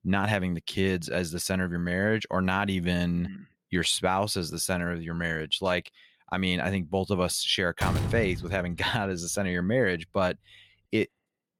not having the kids as the center of your marriage, or not even mm-hmm. your spouse as the center of your marriage. Like, I mean, I think both of us share a common faith with having God as the center of your marriage, but it